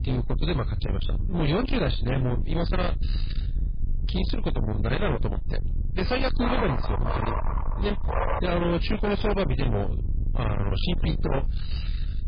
ていうことで買っちゃいました。もう40だしね、もう今さら気にすることもないだろうと思って、で、最悪売ればいいんですよ、本当に。で、あの、中古の相場見ても、新品と、